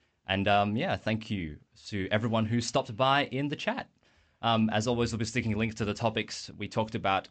and um, yeah, thank you to everyone who stopped by in the chat. Um, as always we'll be sticking links to the topics we talked about